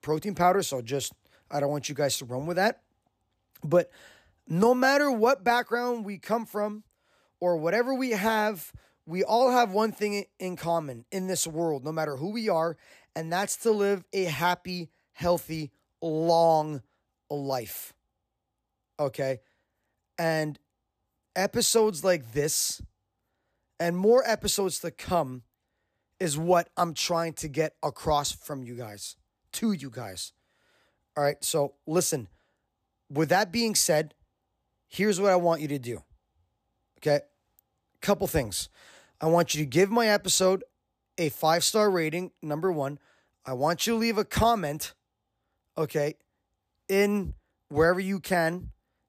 protein powder. So just I don't want you guys to run with that. But no matter what background we come from or whatever we have, we all have one thing in common in this world, no matter who we are, and that's to live a happy, healthy, long life. Okay. And episodes like this and more episodes to come, is what I'm trying to get across from you guys to you guys. All right. So listen. With that being said, here's what I want you to do. Okay, A couple things. I want you to give my episode a five star rating. Number one, I want you to leave a comment. Okay, in wherever you can,